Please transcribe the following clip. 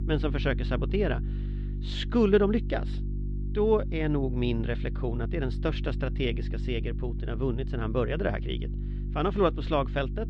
men som försöker sabotera. Skulle de lyckas? Då är nog min reflektion att det är den största strategiska seger Putin har vunnit sedan han började det här kriget För han har förlorat på